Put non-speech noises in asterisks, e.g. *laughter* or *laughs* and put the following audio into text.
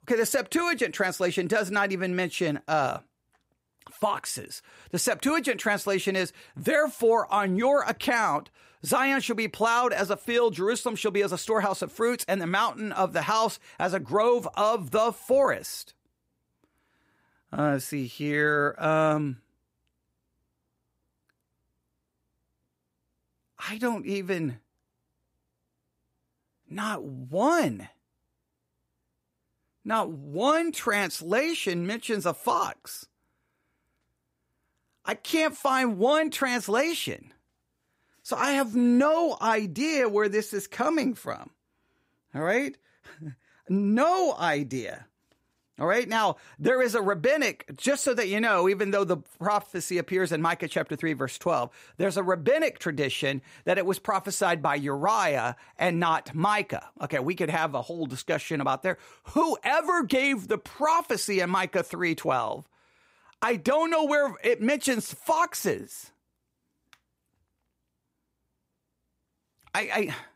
Okay, the Septuagint translation does not even mention uh, foxes. The Septuagint translation is, therefore, on your account, Zion shall be plowed as a field, Jerusalem shall be as a storehouse of fruits, and the mountain of the house as a grove of the forest. Uh, let's see here. Um, I don't even, not one. Not one translation mentions a fox. I can't find one translation. So I have no idea where this is coming from. All right? *laughs* No idea. All right. Now, there is a rabbinic just so that you know, even though the prophecy appears in Micah chapter 3 verse 12, there's a rabbinic tradition that it was prophesied by Uriah and not Micah. Okay, we could have a whole discussion about there whoever gave the prophecy in Micah 3:12. I don't know where it mentions foxes. I I